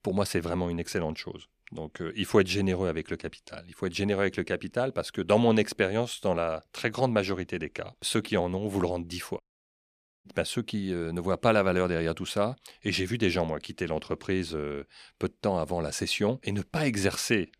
pour moi, c'est vraiment une excellente chose. Donc, euh, il faut être généreux avec le capital. Il faut être généreux avec le capital parce que, dans mon expérience, dans la très grande majorité des cas, ceux qui en ont vous le rendent dix fois. limite, bah, ceux qui euh, ne voient pas la valeur derrière tout ça, et j'ai vu des gens, moi, quitter l'entreprise euh, peu de temps avant la session et ne pas exercer